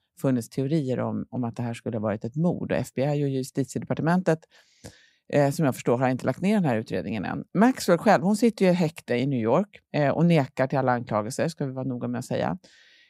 funnits teorier om, om att det här skulle ha varit ett mord. Och FBI och justitiedepartementet eh, som jag förstår, har inte lagt ner den här utredningen än. Maxwell själv, hon sitter ju i häkte i New York eh, och nekar till alla anklagelser. Ska vi vara noga med att säga.